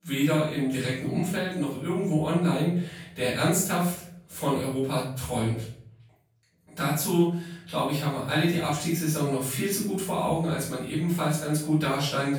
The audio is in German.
weder im direkten Umfeld noch irgendwo online, der ernsthaft von Europa träumt. Dazu glaube ich, haben wir alle die Abstiegssaison noch viel zu gut vor Augen, als man ebenfalls ganz gut dastand,